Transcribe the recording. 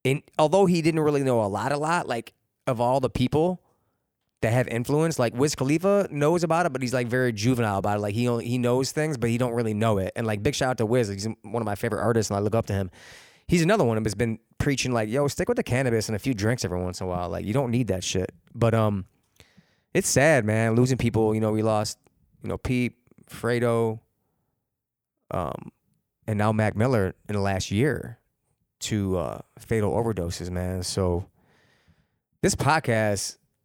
in although he didn't really know a lot a lot like of all the people that have influence like Wiz Khalifa knows about it but he's like very juvenile about it like he only, he knows things but he don't really know it and like big shout out to Wiz he's one of my favorite artists and i look up to him He's another one of them has been preaching like, yo, stick with the cannabis and a few drinks every once in a while. Like, you don't need that shit. But um, it's sad, man, losing people. You know, we lost, you know, Peep, Fredo, um, and now Mac Miller in the last year to uh fatal overdoses, man. So this podcast